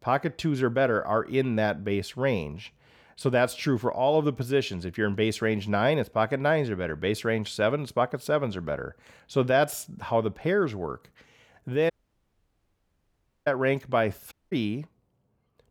pocket twos are better, are in that base range. So, that's true for all of the positions. If you're in base range nine, it's pocket nines are better. Base range seven, it's pocket sevens are better. So, that's how the pairs work. Then that rank by three